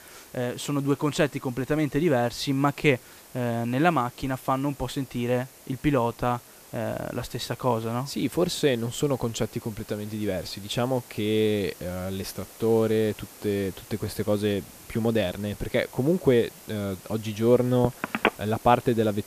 sono due concetti completamente diversi ma che eh, nella macchina fanno un po' sentire il pilota eh, la stessa cosa. No? Sì, forse non sono concetti completamente diversi, diciamo che eh, l'estrattore, tutte, tutte queste cose più moderne, perché comunque eh, oggigiorno la parte della